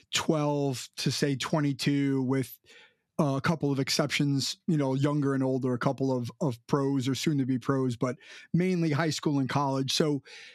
twelve to say twenty-two with a couple of exceptions, you know, younger and older, a couple of of pros or soon to be pros, but mainly high school and college. So